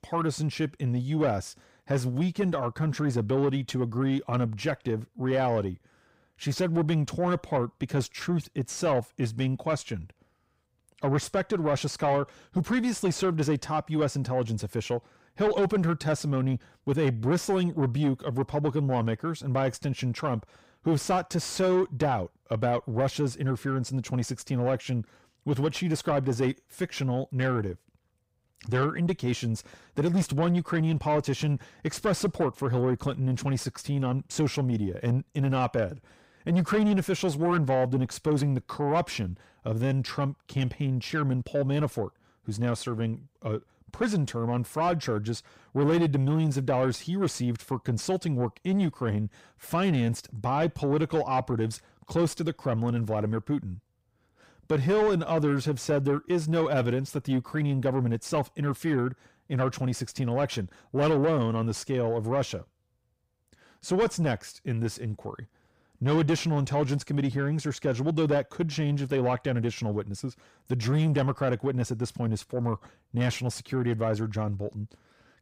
partisanship in the U.S. Has weakened our country's ability to agree on objective reality. She said, We're being torn apart because truth itself is being questioned. A respected Russia scholar who previously served as a top U.S. intelligence official, Hill opened her testimony with a bristling rebuke of Republican lawmakers, and by extension, Trump, who have sought to sow doubt about Russia's interference in the 2016 election with what she described as a fictional narrative. There are indications that at least one Ukrainian politician expressed support for Hillary Clinton in 2016 on social media and in an op ed. And Ukrainian officials were involved in exposing the corruption of then Trump campaign chairman Paul Manafort, who's now serving a prison term on fraud charges related to millions of dollars he received for consulting work in Ukraine, financed by political operatives close to the Kremlin and Vladimir Putin. But Hill and others have said there is no evidence that the Ukrainian government itself interfered in our 2016 election, let alone on the scale of Russia. So, what's next in this inquiry? No additional intelligence committee hearings are scheduled, though that could change if they lock down additional witnesses. The dream Democratic witness at this point is former National Security Advisor John Bolton.